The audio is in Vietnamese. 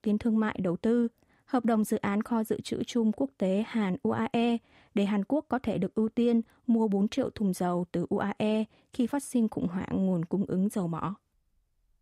tiến thương mại đầu tư, hợp đồng dự án kho dự trữ chung quốc tế Hàn UAE để Hàn Quốc có thể được ưu tiên mua 4 triệu thùng dầu từ UAE khi phát sinh khủng hoảng nguồn cung ứng dầu mỏ.